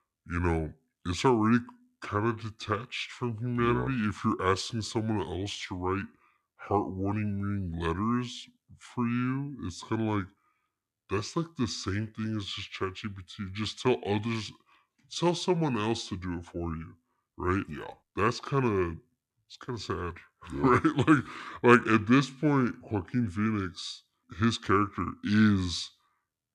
you know, it's already kind of detached from humanity. Yeah. If you're asking someone else to write heartwarming, meaning letters for you, it's kind of like that's like the same thing as just ChatGPT. Just tell others, tell someone else to do it for you, right? Yeah. That's kind of it's kind of sad, yeah. right? Like like at this point, Joaquin Phoenix, his character is.